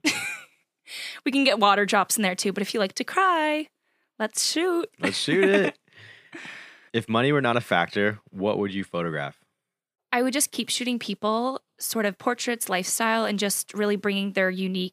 we can get water drops in there too, but if you like to cry, let's shoot. Let's shoot it. if money were not a factor, what would you photograph? I would just keep shooting people, sort of portraits, lifestyle, and just really bringing their